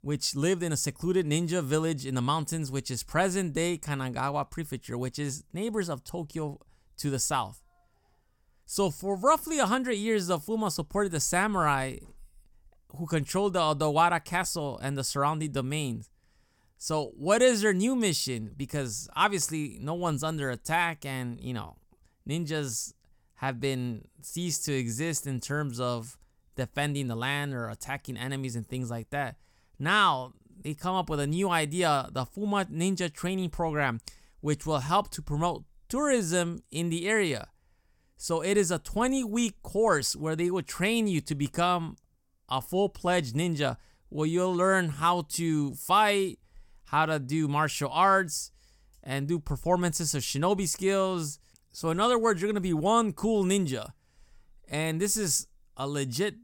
which lived in a secluded ninja village in the mountains, which is present day Kanagawa Prefecture, which is neighbors of Tokyo to the south. So, for roughly 100 years, the Fuma supported the samurai. Who control the Odawara Castle and the surrounding domains? So, what is their new mission? Because obviously, no one's under attack, and you know, ninjas have been ceased to exist in terms of defending the land or attacking enemies and things like that. Now, they come up with a new idea: the Fuma Ninja Training Program, which will help to promote tourism in the area. So, it is a twenty-week course where they will train you to become a full-pledged ninja where you'll learn how to fight how to do martial arts and do performances of shinobi skills so in other words you're going to be one cool ninja and this is a legit